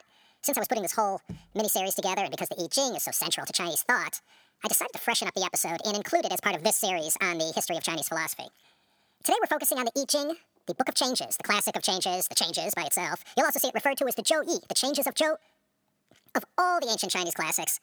since I was putting this whole miniseries together, and because the I Ching is so central to Chinese thought, I decided to freshen up the episode and include it as part of this series on the history of Chinese philosophy. Today we're focusing on the I Ching, the Book of Changes, the Classic of Changes, the Changes by itself. You'll also see it referred to as the Zhou Yi, the Changes of Zhou. Of all the ancient Chinese classics,